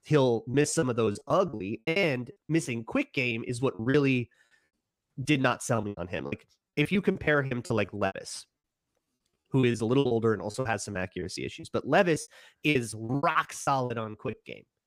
He'll miss some of those ugly and missing quick game is what really did not sell me on him. Like, if you compare him to like Levis, who is a little older and also has some accuracy issues, but Levis is rock solid on quick game.